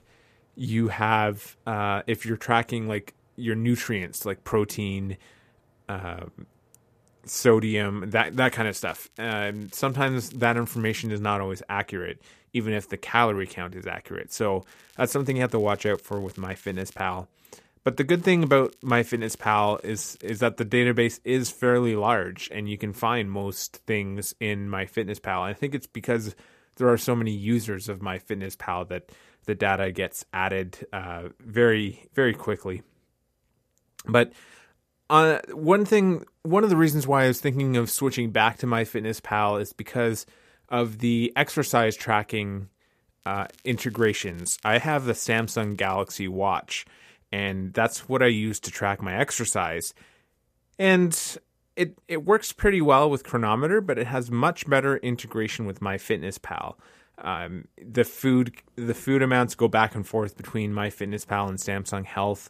you have, uh, if you're tracking like your nutrients, like protein, uh, sodium, that, that kind of stuff. And um, sometimes that information is not always accurate, even if the calorie count is accurate. So that's something you have to watch out for with my fitness pal. But the good thing about my fitness pal is, is that the database is fairly large and you can find most things in my fitness pal. I think it's because there are so many users of my MyFitnessPal that the data gets added uh, very, very quickly. But uh, one thing, one of the reasons why I was thinking of switching back to my MyFitnessPal is because of the exercise tracking uh, integrations. I have the Samsung Galaxy Watch, and that's what I use to track my exercise, and. It it works pretty well with Chronometer, but it has much better integration with MyFitnessPal. Um, the food the food amounts go back and forth between MyFitnessPal and Samsung Health,